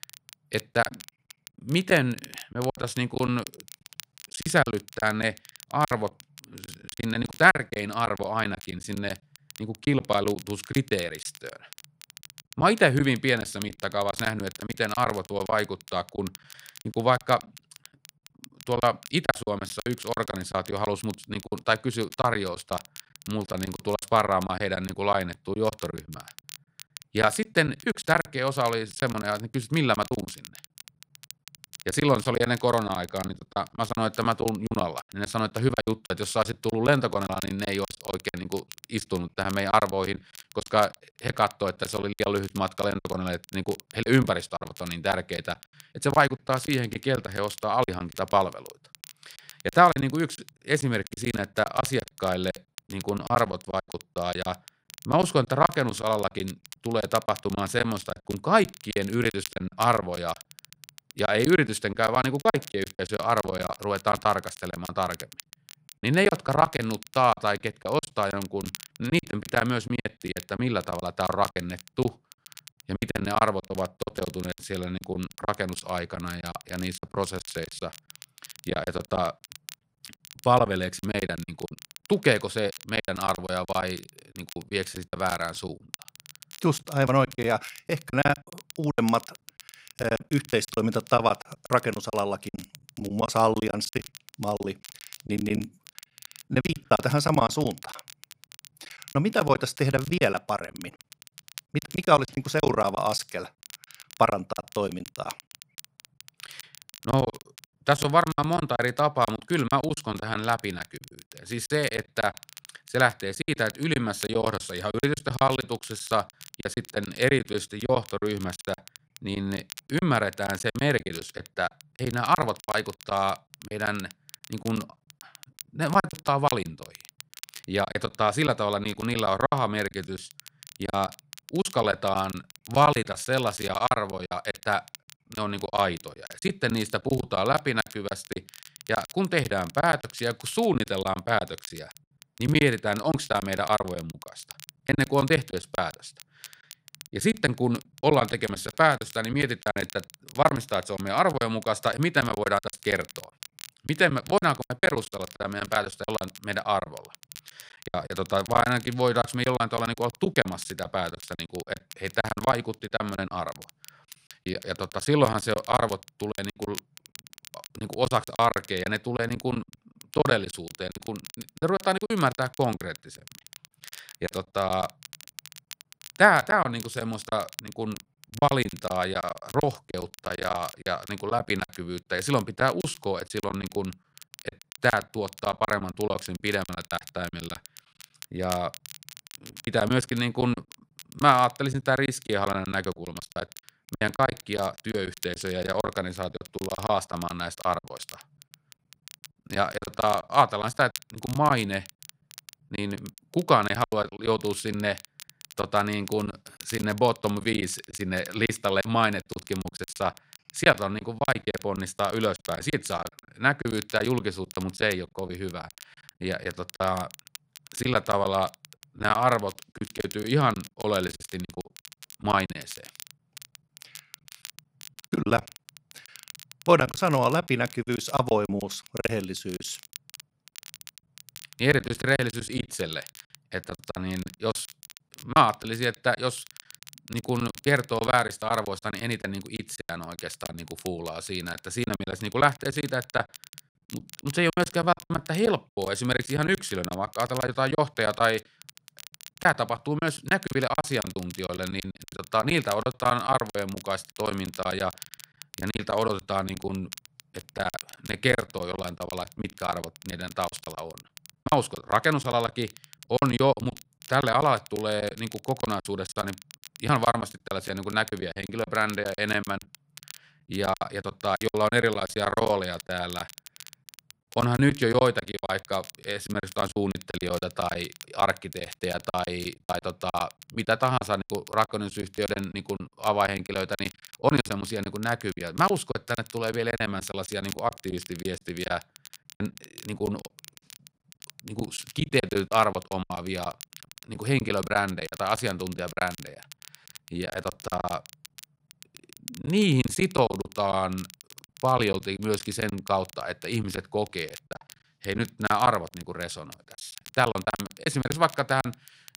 Että miten me voitaisiin niin sisällyttää ne arvot sinne, niin tärkein arvo ainakin – sinne niin kilpailutuskriteeristöön. Mä itse hyvin pienessä mittakaavassa nähnyt, että miten arvot voi vaikuttaa, kun, niin kun vaikka – Tuolla Itä-Suomessa yksi organisaatio halusi mut, niin kuin, tai kysy tarjousta multa niin kuin tulla sparraamaan heidän niin lainettua johtoryhmää. Ja sitten yksi tärkeä osa oli semmoinen, että ne millä mä tuun sinne. Ja silloin se oli ennen korona-aikaa, niin tota, mä sanoin, että mä tuun junalla. Niin ne sanoi, että hyvä juttu, että jos sä olisit tullut lentokoneella, niin ne ei olisi oikein niin kuin istunut tähän meidän arvoihin, koska he katsoivat, että se oli liian lyhyt matka lentokoneelle, että niin kuin heille ympäristöarvot on niin tärkeitä että se vaikuttaa siihenkin, keltä he ostaa alihankintapalveluita. Ja tämä oli niinku yksi esimerkki siinä, että asiakkaille niinku arvot vaikuttaa. Ja mä uskon, että rakennusalallakin tulee tapahtumaan semmoista, että kun kaikkien yritysten arvoja, ja ei yritystenkään, vaan niinku kaikkien yhteisöjen arvoja ruvetaan tarkastelemaan tarkemmin. Niin ne, jotka rakennuttaa tai ketkä ostaa jonkun, niin niiden pitää myös miettiä, että millä tavalla tämä on rakennettu ja miten ne arvot ovat toteutuneet siellä niin kuin rakennusaikana ja, ja, niissä prosesseissa ja, ja tota, palveleeko se meidän, niin kuin, tukeeko se meidän arvoja vai niin kuin viekö se sitä väärään suuntaan? Just aivan oikein ja ehkä nämä uudemmat äh, yhteistoimintatavat rakennusalallakin, muun muassa Allianssi, malli, niin, niin ne viittaa tähän samaan suuntaan. No mitä voitaisiin tehdä vielä paremmin? Mikä olisi seuraava askel parantaa toimintaa? No tässä on varmaan monta eri tapaa, mutta kyllä mä uskon tähän läpinäkyvyyteen. Siis se, että se lähtee siitä, että ylimmässä johdossa ihan yritysten hallituksessa – ja sitten erityisesti johtoryhmässä, niin ymmärretään se merkitys, että hei nämä arvot vaikuttaa meidän niin – ne vaikuttaa valintoihin ja että ottaa sillä tavalla niin kuin niillä on rahamerkitys ja – uskalletaan valita sellaisia arvoja, että ne on niinku aitoja. Ja sitten niistä puhutaan läpinäkyvästi ja kun tehdään päätöksiä, kun suunnitellaan päätöksiä, niin mietitään, onko tämä meidän arvojen mukaista ennen kuin on tehty edes päätöstä. Ja sitten kun ollaan tekemässä päätöstä, niin mietitään, että varmistaa, että se on meidän arvojen mukaista ja mitä me voidaan tästä kertoa. Miten me, voidaanko me perustella tätä meidän päätöstä jollain meidän arvolla? Ja, ja tota, vaan ainakin voidaanko me jollain tavalla niin olla tukemassa sitä päätöstä, niin että hei, tähän vaikutti tämmöinen arvo. Ja, ja tota, silloinhan se arvo tulee niin kuin, niin kuin osaksi arkea ja ne tulee niin kuin todellisuuteen. Niin kuin, ne ruvetaan niin kuin, ymmärtää konkreettisemmin. Tota, tämä tää on niin semmoista niin valintaa ja rohkeutta ja, ja niin läpinäkyvyyttä ja silloin pitää uskoa, että niin tämä tuottaa paremman tuloksen pidemmällä tähtäimellä. Ja pitää myöskin niin kun, mä ajattelisin tämä riskienhallinnan näkökulmasta, että meidän kaikkia työyhteisöjä ja organisaatiot tullaan haastamaan näistä arvoista. Ja, ja tota, ajatellaan sitä, että, niin kun maine, niin kukaan ei halua joutua sinne, tota niin kun, sinne bottom 5, sinne listalle mainetutkimuksessa. Sieltä on niin kuin vaikea ponnistaa ylöspäin. Siitä saa näkyvyyttä ja julkisuutta, mutta se ei ole kovin hyvää. Ja, ja tota, sillä tavalla nämä arvot kytkeytyy ihan oleellisesti niin kuin, maineeseen. Kyllä. Voidaanko sanoa läpinäkyvyys, avoimuus, rehellisyys? Niin, erityisesti rehellisyys itselle. Että, tota, niin, jos, mä ajattelisin, että jos niin kuin, kertoo vääristä arvoista, niin eniten niin kuin, itseään oikeastaan niin kuin, fuulaa siinä. Että siinä mielessä niin kuin, lähtee siitä, että mutta mut se ei ole myöskään välttämättä helppoa esimerkiksi ihan yksilönä, vaikka ajatellaan jotain johtajaa tai tämä tapahtuu myös näkyville asiantuntijoille, niin, niin tota, niiltä odotetaan mukaisesti toimintaa ja, ja niiltä odotetaan, niin kun, että ne kertoo jollain tavalla, että mitkä arvot niiden taustalla on. Mä uskon, että rakennusalallakin on jo, mutta tälle alalle tulee niin kokonaisuudessaan niin ihan varmasti tällaisia niin näkyviä henkilöbrändejä enemmän, ja, ja tota, jolla on erilaisia rooleja täällä onhan nyt jo joitakin vaikka esimerkiksi jotain suunnittelijoita tai arkkitehtejä tai, tai tota, mitä tahansa niin niinku avaihenkilöitä rakennusyhtiöiden niin niin on jo semmoisia niinku näkyviä. Mä uskon, että tänne tulee vielä enemmän sellaisia niin viestiviä ja niin niinku arvot omaavia niinku henkilöbrändejä tai asiantuntijabrändejä. Ja, et, ottaa, niihin sitoudutaan Paljolti myöskin sen kautta, että ihmiset kokee, että hei nyt nämä arvot niin kuin resonoi tässä. Että tällä on tämän, esimerkiksi vaikka tähän